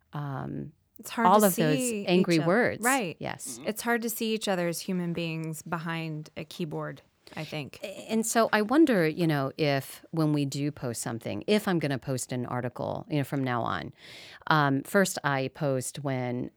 it's hard All to of see those angry words, right? Yes, it's hard to see each other as human beings behind a keyboard. I think, and so I wonder, you know, if when we do post something, if I'm going to post an article, you know, from now on, um, first I post when